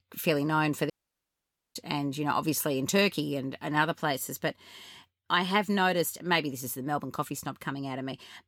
fairly known for their and you know, obviously in turkey and, and other places. but i have noticed, maybe this is the melbourne coffee snob coming out of me,